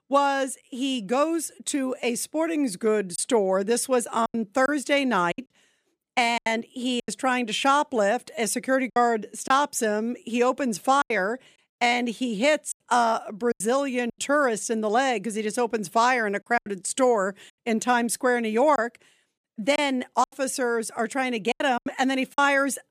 was he goes to a sporting goods store this was on thursday night and he is trying to shoplift a security guard stops him he opens fire and he hits a Brazilian tourist in the leg because he just opens fire in a crowded store in Times Square, New York. Then officers are trying to get him, and then he fires